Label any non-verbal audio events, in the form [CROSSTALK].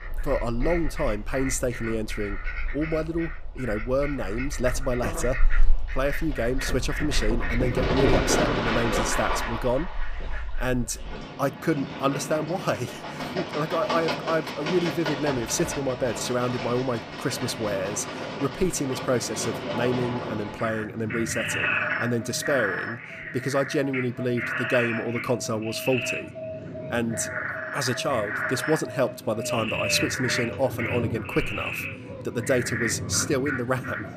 for a long time painstakingly entering all my little, you know, worm names, letter by letter, play a few games, switch off the machine, and then get really upset when the names and stats were gone. And I couldn't understand why. [LAUGHS] like, I, I, have, I have a really vivid memory of sitting on my bed, surrounded by all my Christmas wares, repeating this process of naming and then playing and then resetting and then despairing because I genuinely believed the game or the console was faulty. And as a child, this wasn't helped by the time that I switched the machine off and on again quick enough. That the data was still in the RAM